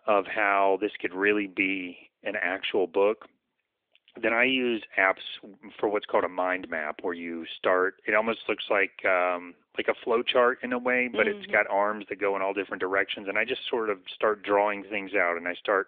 of how this could really be an actual book, then I use apps for what's called a mind map where you start, it almost looks like, um, like a flow chart in a way, but mm-hmm. it's got arms that go in all different directions. And I just sort of start drawing things out and I